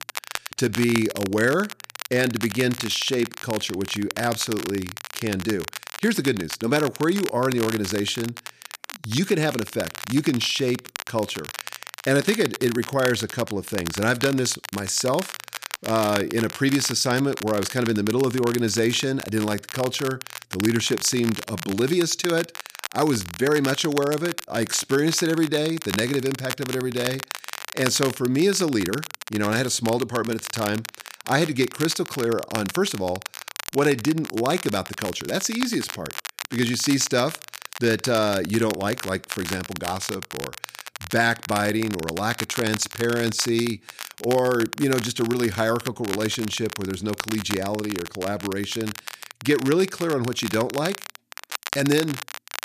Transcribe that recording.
to be aware and to begin to shape culture, which you absolutely can do. Here's the good news no matter where you are in the organization, you can have an effect, you can shape culture. And I think it, it requires a couple of things. And I've done this myself. Uh, in a previous assignment where I was kind of in the middle of the organization, I didn't like the culture. The leadership seemed oblivious to it. I was very much aware of it. I experienced it every day, the negative impact of it every day. And so, for me as a leader, you know, and I had a small department at the time, I had to get crystal clear on, first of all, what I didn't like about the culture. That's the easiest part because you see stuff that uh, you don't like, like, for example, gossip or backbiting or a lack of transparency or you know just a really hierarchical relationship where there's no collegiality or collaboration get really clear on what you don't like and then